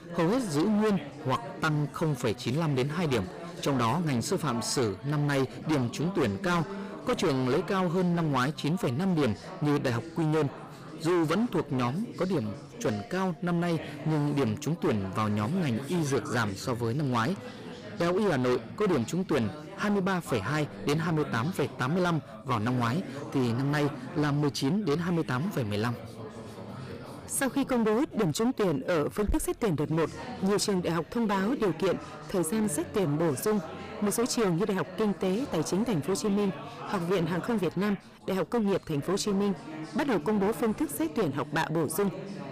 hầu hết giữ nguyên hoặc tăng 0,95 đến 2 điểm. Trong đó, ngành sư phạm sử năm nay điểm trúng tuyển cao, có trường lấy cao hơn năm ngoái 9,5 điểm như Đại học Quy Nhơn. Dù vẫn thuộc nhóm có điểm chuẩn cao năm nay, nhưng điểm trúng tuyển vào nhóm ngành y dược giảm so với năm ngoái. Đại học Y Hà Nội có điểm trúng tuyển 23,2 đến 28,85 vào năm ngoái thì năm nay là 19 đến 28,15. Sau khi công bố điểm trúng tuyển ở phương thức xét tuyển đợt 1, nhiều trường đại học thông báo điều kiện thời gian xét tuyển bổ sung. Một số trường như Đại học Kinh tế Tài chính Thành phố Hồ Chí Minh, Học viện Hàng không Việt Nam, Đại học Công nghiệp Thành phố Hồ Chí Minh bắt đầu công bố phương thức xét tuyển học bạ bổ sung.